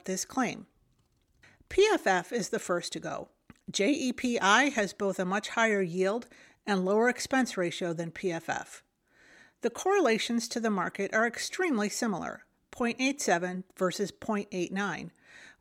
this claim. PFF is the first to go. JEPI has both a much higher yield and lower expense ratio than PFF. The correlations to the market are extremely similar, 0.87 versus